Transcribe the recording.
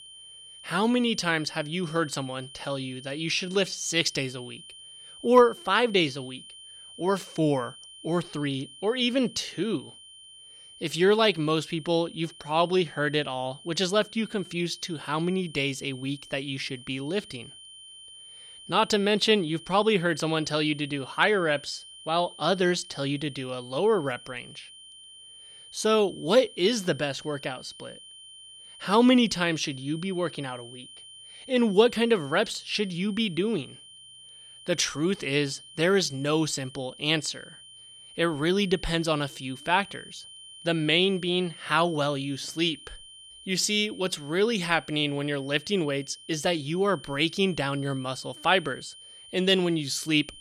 How many times have you heard someone tell you that you should lift six days a week, or five days a week, or four, or three, or even two? If you're like most people, you've probably heard it all, which has left you confused to how many days a week that you should be lifting. Not to mention, you've probably heard someone tell you to do higher reps while others tell you to do a lower rep range. So, what is the best workout split? How many times should you be working out a week? And what kind of reps should you be doing? The truth is, there is no simple answer. It really depends on a few factors, the main being how well you sleep. You see, what's really happening when you're lifting weights is that you are breaking down your muscle fibers, and then when you sleep